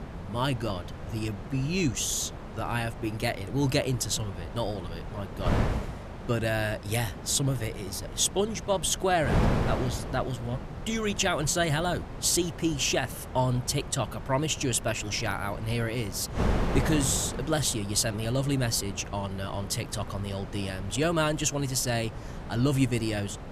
my god the abuse that i have been getting we'll get into some of it not all of it my god but uh yeah some of it is spongebob squarehead that was that was what do you reach out and say hello cp chef on tiktok i promised you a special shout out and here it is because bless you, you sent me a lovely message on uh, on TikTok on the old DMs. Yo man, just wanted to say I love your videos.